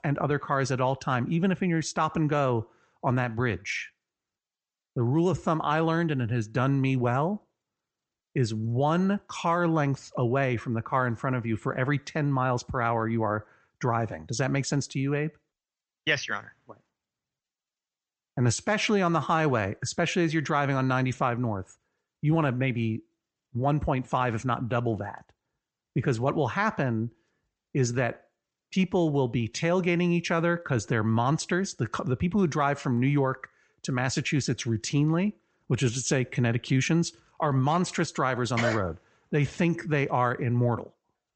and other cars at all time, even if in your stop and go on that bridge. The rule of thumb I learned and it has done me well is one car length away from the car in front of you for every ten miles per hour you are driving. Does that make sense to you, Abe? Yes, Your Honor. And especially on the highway, especially as you're driving on 95 North, you want to maybe 1.5, if not double that. Because what will happen is that people will be tailgating each other because they're monsters. The, the people who drive from New York to Massachusetts routinely, which is to say Connecticutians, are monstrous drivers on the road. They think they are immortal.